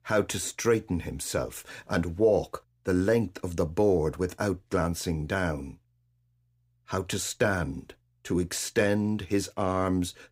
How to straighten himself and walk the length of the board without glancing down. How to stand. To extend his arms